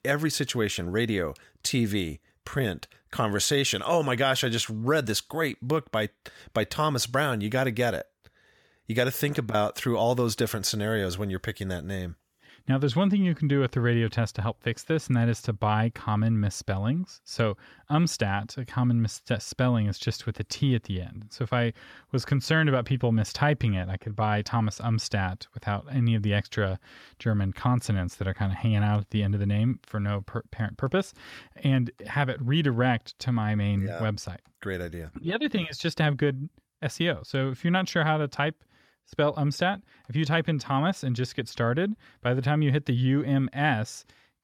every situation radio, TV, print, conversation. Oh my gosh, I just read this great book by, by Thomas Brown. You got to get it. You got to think about through all those different scenarios when you're picking that name. Now, there's one thing you can do with the radio test to help fix this, and that is to buy common misspellings. So, Umstat, a common misspelling is just with a T at the end. So, if I was concerned about people mistyping it, I could buy Thomas Umstat without any of the extra German consonants that are kind of hanging out at the end of the name for no apparent per- purpose, and have it redirect to my main yeah, website. Great idea. The other thing is just to have good SEO. So, if you're not sure how to type. Spell Umstat. If you type in Thomas and just get started, by the time you hit the U M S,